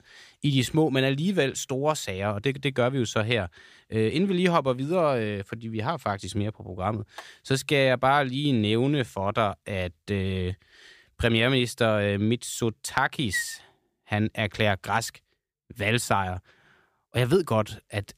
i de små, men alligevel store sager, og det, det gør vi jo så her. Øh, inden vi lige hopper videre, øh, fordi vi har faktisk mere på programmet, så skal jeg bare lige nævne for dig, at øh, Premierminister øh, Mitsotakis, han erklærer græsk valgsejr. Og jeg ved godt, at